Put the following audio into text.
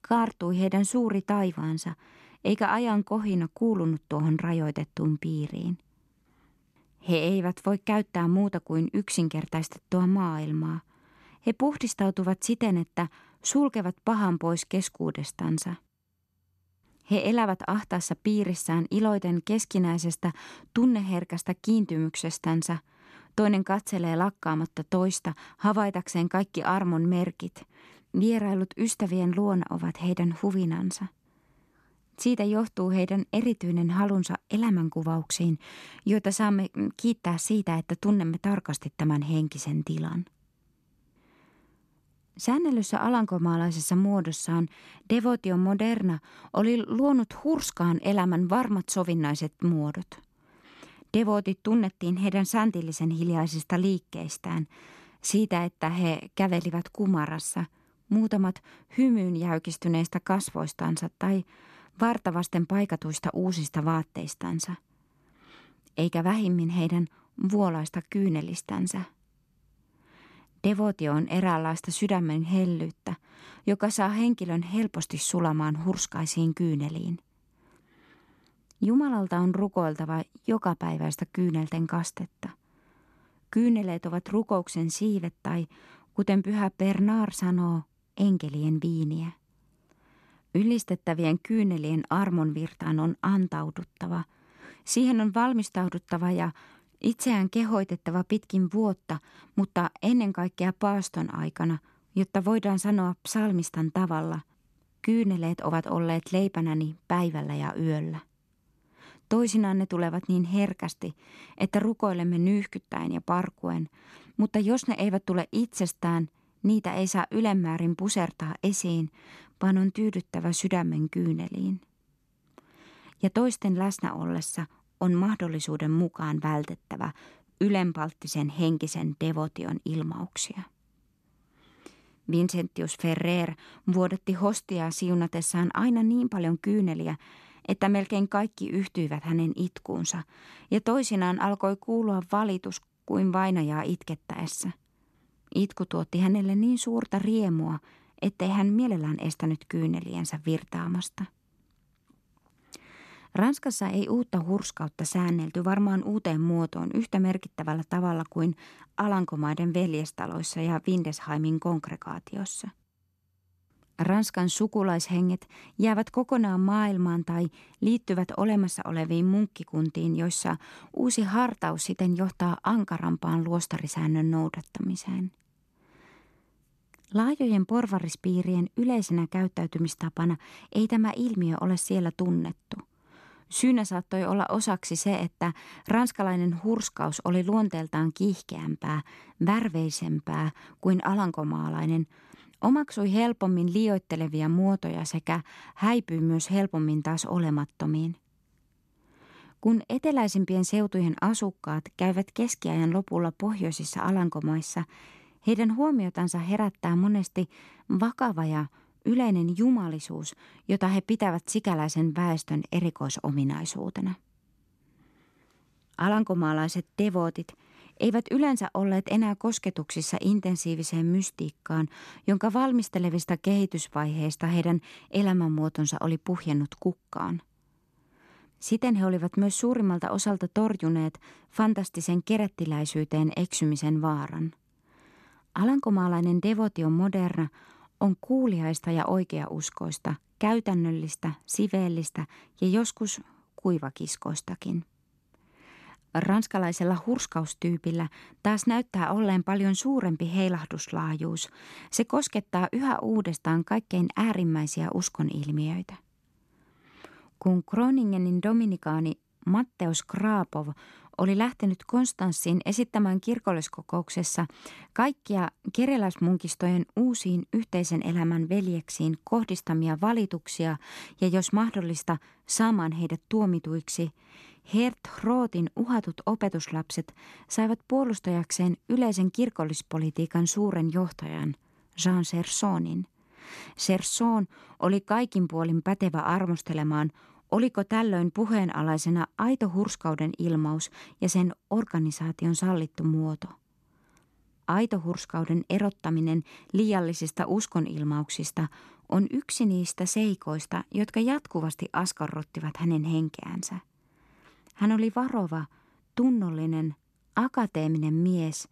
kaartui heidän suuri taivaansa, eikä ajan kohina kuulunut tuohon rajoitettuun piiriin. He eivät voi käyttää muuta kuin yksinkertaistettua maailmaa. He puhdistautuvat siten, että sulkevat pahan pois keskuudestansa. He elävät ahtaassa piirissään iloiten keskinäisestä tunneherkästä kiintymyksestänsä. Toinen katselee lakkaamatta toista havaitakseen kaikki armon merkit. Vierailut ystävien luona ovat heidän huvinansa. Siitä johtuu heidän erityinen halunsa elämänkuvauksiin, joita saamme kiittää siitä, että tunnemme tarkasti tämän henkisen tilan. Säännöllisessä alankomaalaisessa muodossaan Devotio Moderna oli luonut hurskaan elämän varmat sovinnaiset muodot. Devotit tunnettiin heidän säntillisen hiljaisista liikkeistään, siitä että he kävelivät kumarassa, muutamat hymyyn jäykistyneistä kasvoistaansa tai vartavasten paikatuista uusista vaatteistansa, eikä vähimmin heidän vuolaista kyynelistänsä. Devotio on eräänlaista sydämen hellyyttä, joka saa henkilön helposti sulamaan hurskaisiin kyyneliin. Jumalalta on rukoiltava jokapäiväistä kyynelten kastetta. Kyyneleet ovat rukouksen siivet tai, kuten pyhä Bernard sanoo, enkelien viiniä. Ylistettävien kyynelien armon virtaan on antauduttava. Siihen on valmistauduttava ja itseään kehoitettava pitkin vuotta, mutta ennen kaikkea paaston aikana, jotta voidaan sanoa psalmistan tavalla, kyyneleet ovat olleet leipänäni päivällä ja yöllä. Toisinaan ne tulevat niin herkästi, että rukoilemme nyyhkyttäen ja parkuen, mutta jos ne eivät tule itsestään, Niitä ei saa ylemmäärin pusertaa esiin, vaan on tyydyttävä sydämen kyyneliin. Ja toisten läsnä ollessa on mahdollisuuden mukaan vältettävä ylenpalttisen henkisen devotion ilmauksia. Vincentius Ferrer vuodatti hostiaa siunatessaan aina niin paljon kyyneliä, että melkein kaikki yhtyivät hänen itkuunsa, ja toisinaan alkoi kuulua valitus kuin vainajaa itkettäessä. Itku tuotti hänelle niin suurta riemua, ettei hän mielellään estänyt kyyneliensä virtaamasta. Ranskassa ei uutta hurskautta säännelty varmaan uuteen muotoon yhtä merkittävällä tavalla kuin Alankomaiden veljestaloissa ja Windesheimin kongregaatiossa. Ranskan sukulaishenget jäävät kokonaan maailmaan tai liittyvät olemassa oleviin munkkikuntiin, joissa uusi hartaus siten johtaa ankarampaan luostarisäännön noudattamiseen. Laajojen porvarispiirien yleisenä käyttäytymistapana ei tämä ilmiö ole siellä tunnettu. Syynä saattoi olla osaksi se, että ranskalainen hurskaus oli luonteeltaan kiihkeämpää, värveisempää kuin alankomaalainen, omaksui helpommin liioittelevia muotoja sekä häipyi myös helpommin taas olemattomiin. Kun eteläisimpien seutujen asukkaat käyvät keskiajan lopulla pohjoisissa alankomaissa, heidän huomiotansa herättää monesti vakava ja yleinen jumalisuus, jota he pitävät sikäläisen väestön erikoisominaisuutena. Alankomaalaiset devootit, eivät yleensä olleet enää kosketuksissa intensiiviseen mystiikkaan, jonka valmistelevista kehitysvaiheista heidän elämänmuotonsa oli puhjennut kukkaan. Siten he olivat myös suurimmalta osalta torjuneet fantastisen kerättiläisyyteen eksymisen vaaran. Alankomaalainen devotio moderna on kuuliaista ja oikeauskoista, käytännöllistä, siveellistä ja joskus kuivakiskoistakin. Ranskalaisella hurskaustyypillä taas näyttää olleen paljon suurempi heilahduslaajuus. Se koskettaa yhä uudestaan kaikkein äärimmäisiä uskonilmiöitä. Kun Kroningenin dominikaani Matteus Kraapov oli lähtenyt Konstanssiin esittämään kirkolliskokouksessa kaikkia kerelaismunkistojen uusiin yhteisen elämän veljeksiin kohdistamia valituksia ja jos mahdollista saamaan heidät tuomituiksi, Hert Rootin uhatut opetuslapset saivat puolustajakseen yleisen kirkollispolitiikan suuren johtajan, Jean Sersonin. Sersoon oli kaikin puolin pätevä arvostelemaan Oliko tällöin puheenalaisena aito hurskauden ilmaus ja sen organisaation sallittu muoto? Aito hurskauden erottaminen liiallisista uskonilmauksista on yksi niistä seikoista, jotka jatkuvasti askarruttivat hänen henkeänsä. Hän oli varova, tunnollinen, akateeminen mies,